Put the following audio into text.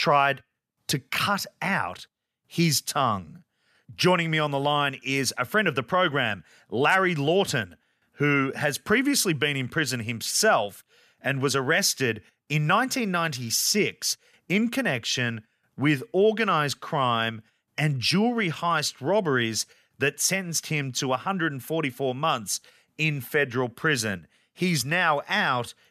to cut out his tongue. Joining me on the line is a friend of the program, Larry Lawton, who has previously been in prison himself and was arrested in 1996 in connection with organized crime and jewelry heist robberies that sentenced him to 144 months in federal prison. He's now out,